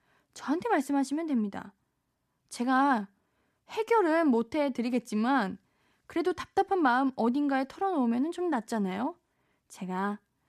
저한테 말씀하시면 됩니다. 제가 해결은 못해드리겠지만, 그래도 답답한 마음 어딘가에 털어놓으면은 좀 낫잖아요? 제가,